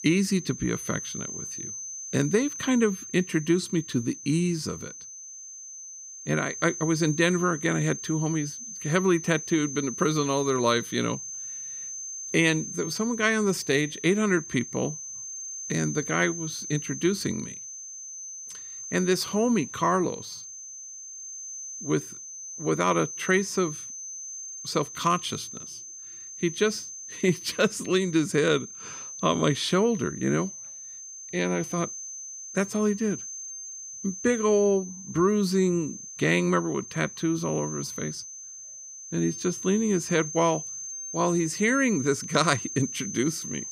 easy to be affectionate with you and they've kind of introduced me to the ease of it and i i was in denver again i had two homies heavily tattooed been in prison all their life you know and there was some guy on the stage 800 people and the guy was introducing me and this homie carlos with without a trace of self-consciousness he just he just leaned his head on my shoulder you know and i thought that's all he did. big old bruising gang member with tattoos all over his face. and he's just leaning his head while while he's hearing this guy introduce me.